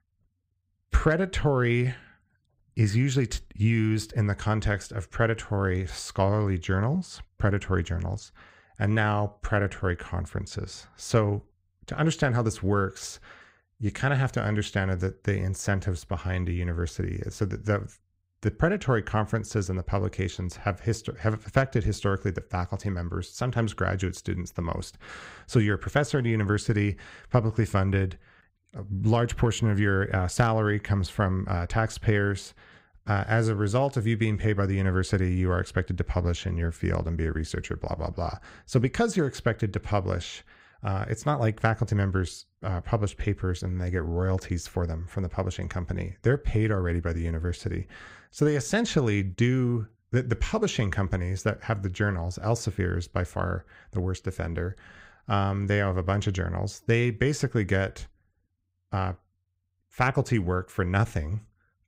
predatory is usually t- used in the context of predatory scholarly journals, predatory journals, and now predatory conferences. So, to understand how this works, you kind of have to understand that the incentives behind a university is so that the, the the predatory conferences and the publications have, histor- have affected historically the faculty members, sometimes graduate students, the most. so you're a professor in a university, publicly funded. a large portion of your uh, salary comes from uh, taxpayers. Uh, as a result of you being paid by the university, you are expected to publish in your field and be a researcher, blah, blah, blah. so because you're expected to publish, uh, it's not like faculty members uh, publish papers and they get royalties for them from the publishing company. they're paid already by the university. So they essentially do the, the publishing companies that have the journals. Elsevier is by far the worst defender. Um, they have a bunch of journals. They basically get uh, faculty work for nothing